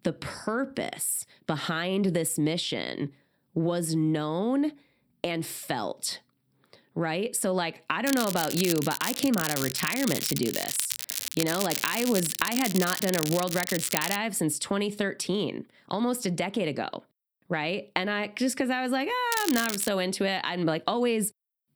the purpose behind this mission, was known and felt. Right. So, like, I don't know about you, but I came out of retirement to do this. You know, like I was, I had not done a world record skydive since 2013, almost a decade ago. Right. And I just because I was like, ah, I'm not so into it. I'm like always.